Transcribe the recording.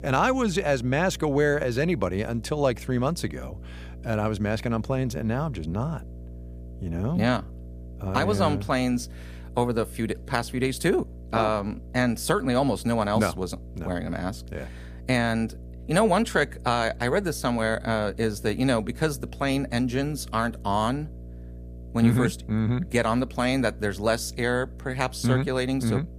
And I was as mask aware as anybody until like three months ago. And I was masking on planes. And now I'm just not, you know? Yeah. I, I was uh, on planes over the few de- past few days too. Right. Um, and certainly almost no one else no, was no. wearing a mask. Yeah. And, you know, one trick, uh, I read this somewhere, uh, is that, you know, because the plane engines aren't on when mm-hmm, you first mm-hmm. get on the plane, that there's less air perhaps mm-hmm, circulating. Mm-hmm. So